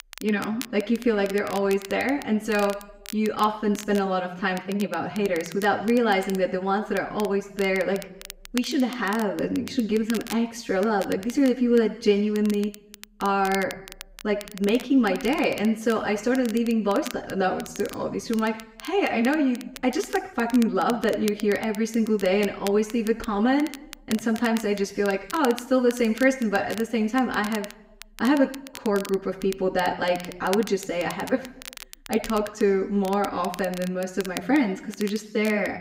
you know like you feel like they're always there and so you often spend a lot of time thinking about haters without realizing that the ones that are always there like we should have and you should give them some extra love like these are the people that genuinely are like making my day and so i started leaving voice notes to all these people. I'm like hey i know you i just like fucking love that you're here every single day and always leave a comment and sometimes i just feel like oh it's still the same person but at the same time i have i have a core group of people that like i would just say i have a i talk to more often than most of my friends because they're just there